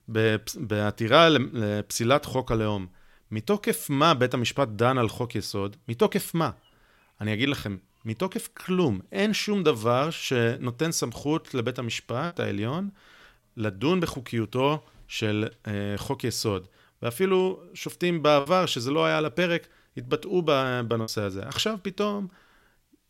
בעתירה לפסילת חוק הלאום. מתוקף מה בית המשפט דן על חוק יסוד? מתוקף מה? אני אגיד לכם. מתוקף כלום, אין שום דבר שנותן סמכות לבית המשפט העליון לדון בחוקיותו של אה, חוק יסוד. ואפילו שופטים בעבר, שזה לא היה על הפרק, התבטאו ב- בנושא הזה. עכשיו פתאום,